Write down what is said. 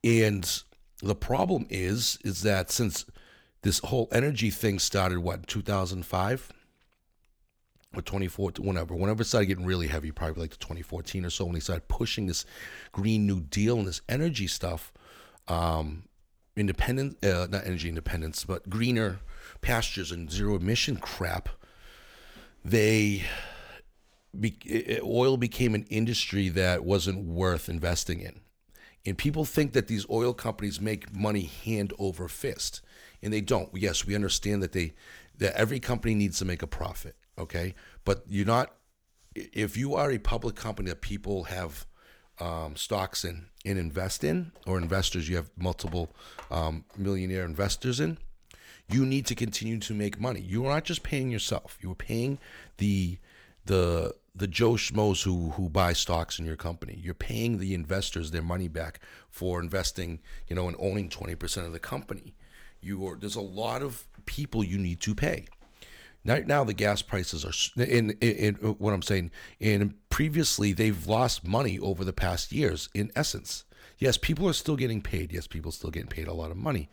and the problem is is that since this whole energy thing started what 2005. Or twenty four, whenever, whenever it started getting really heavy, probably like the twenty fourteen or so, when he started pushing this green new deal and this energy stuff, um, independent, uh, not energy independence, but greener pastures and zero emission crap. They, be, it, oil became an industry that wasn't worth investing in, and people think that these oil companies make money hand over fist, and they don't. Yes, we understand that they, that every company needs to make a profit okay but you're not if you are a public company that people have um, stocks in and invest in or investors you have multiple um, millionaire investors in you need to continue to make money you're not just paying yourself you're paying the the, the joe Schmoes who, who buy stocks in your company you're paying the investors their money back for investing you know and owning 20% of the company you are, there's a lot of people you need to pay Right now, the gas prices are. In what I'm saying, And previously they've lost money over the past years. In essence, yes, people are still getting paid. Yes, people are still getting paid a lot of money,